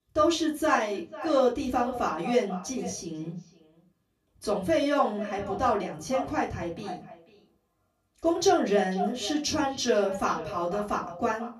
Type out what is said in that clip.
都是在各地方法院进行，总费用还不到两千块台币。公证人是穿着法袍的法官